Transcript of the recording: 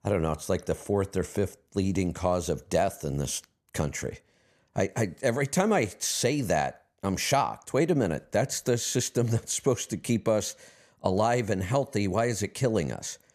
I don't know. It's like the fourth or fifth leading cause of death in this country. I, I, every time I say that, I'm shocked. Wait a minute. That's the system that's supposed to keep us alive and healthy. Why is it killing us?